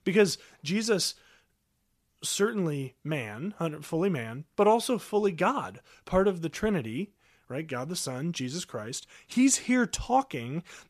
because jesus certainly man fully man but also fully god part of the trinity right god the son jesus christ he's here talking